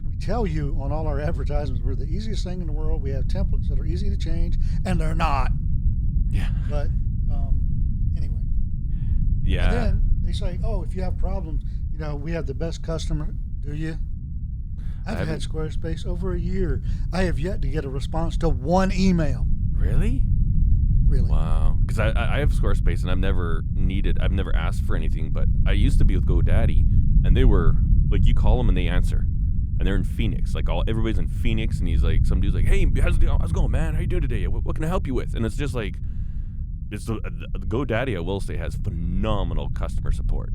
we tell you on all our advertisements we're the easiest thing in the world. We have templates that are easy to change, and they're not." Yeah. But um, anyway. Yeah. And then They say, "Oh, if you have problems, you know we have the best customer." Do you? I've had Squarespace over a year. I have yet to get a response to one email. Really. Really? Wow. Because I I have Squarespace and I've never needed, I've never asked for anything, but I used to be with GoDaddy, and they were like, you call them and they answer, and they're in Phoenix. Like all everybody's in Phoenix, and he's like, somebody's like, hey, how's it going, man? How you doing today? What, what can I help you with? And it's just like, it's a, a GoDaddy, I will say, has phenomenal customer support.